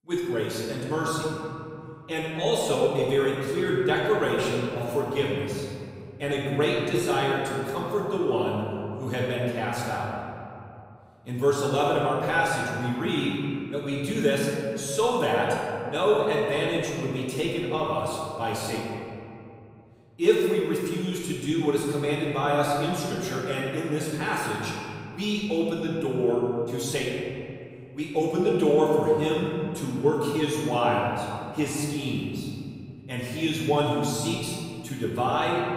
with grace and mercy. And also a very clear declaration of forgiveness, and a great desire to comfort the one who had been cast out. In verse 11 of our passage, we read that we do this so that no advantage would be taken of us by Satan. If we refuse to do what is commanded by us in Scripture and in this passage, we open the door to Satan. We open the door for him to work his wiles. His schemes, and he is one who seeks to divide